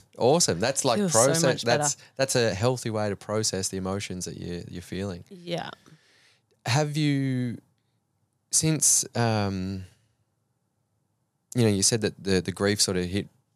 awesome that's like process so that's better. that's a healthy way to process the emotions that you' you're feeling yeah have you since um, you know you said that the, the grief sort of hit